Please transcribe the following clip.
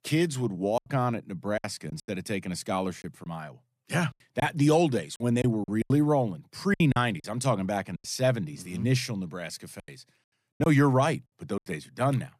Kids would walk on at Nebraska instead of taking a scholarship from Iowa. Yeah, that the old days when they were really rolling. Pre nineties, I'm talking back in the seventies, mm-hmm. the initial Nebraska phase. No, you're right, but those days are done now